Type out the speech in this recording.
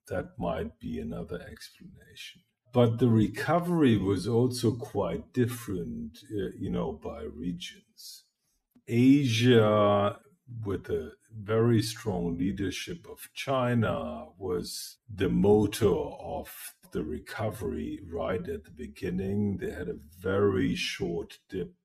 that might be another explanation but the recovery was also quite different you know by regions Asia with a very strong leadership of China was the motor of the recovery right at the beginning they had a very short dip